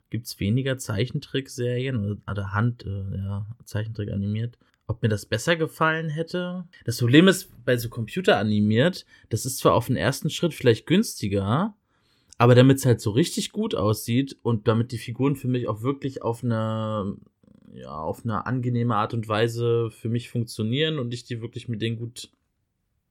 gibt es weniger Zeichentrick-Serien oder also Hand, äh, ja, Zeichentrick animiert. Ob mir das besser gefallen hätte. Das Problem ist, bei so Computeranimiert, das ist zwar auf den ersten Schritt vielleicht günstiger, aber damit es halt so richtig gut aussieht und damit die Figuren für mich auch wirklich auf eine, ja, auf eine angenehme Art und Weise für mich funktionieren und ich die wirklich mit denen gut